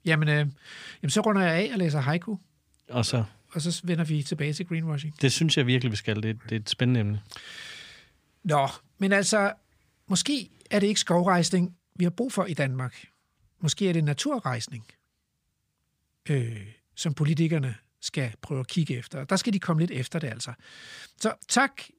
Jamen, øh, jamen, så runder jeg af og læser Haiku. Og så? Og så vender vi tilbage til greenwashing. Det synes jeg virkelig, vi skal. Det, det er et spændende emne. Nå, men altså, måske er det ikke skovrejsning, vi har brug for i Danmark. Måske er det naturrejsning, øh, som politikerne skal prøve at kigge efter. der skal de komme lidt efter det, altså. Så tak